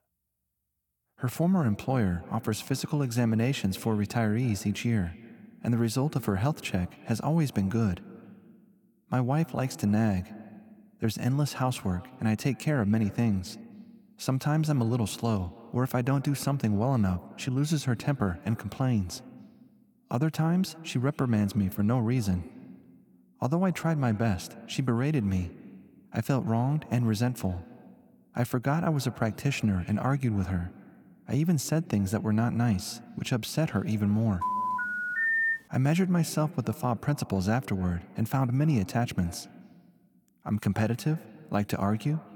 Her former employer offers physical examinations for retirees each year, and the result of her health check has always been good. My wife likes to nag. There's endless housework, and I take care of many things. Sometimes I'm a little slow, or if I don't do something well enough, she loses her temper and complains. Other times, she reprimands me for no reason. Although I tried my best, she berated me. I felt wronged and resentful. I forgot I was a practitioner and argued with her. I even said things that were not nice, which upset her even more. I measured myself with the Fob principles afterward and found many attachments. I'm competitive, like to argue,